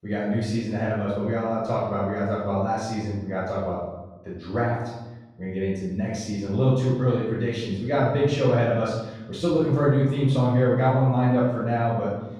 We got a new season ahead of us, but we got a lot to talk about. We got to talk about last season. We got to talk about the draft. We're gonna get into next season. A little too early predictions. We got a big show ahead of us. We're still looking for a new theme song here. We got one lined up for now, but